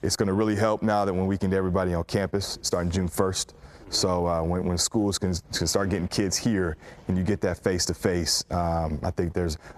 It's gonna really help now that when we can get everybody on campus starting June 1st. So uh, when, when schools can, can start getting kids here and you get that face to face, I think there's,